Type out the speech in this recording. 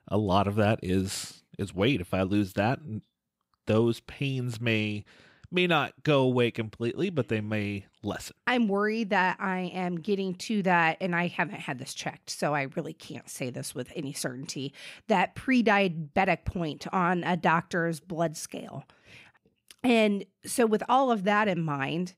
A lot of that is, is weight. If I lose that, those pains may may not go away completely, but they may lessen. I'm worried that I am getting to that, and I haven't had this checked, so I really can't say this with any certainty. That pre diabetic point on a doctor's blood scale, and so with all of that in mind,